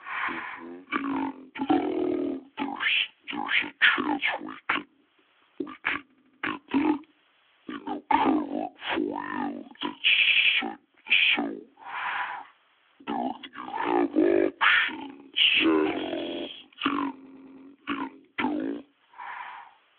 and uh there's there's a chance we could we could get that you know covered for you it's so so there you have options yes. um, and and don't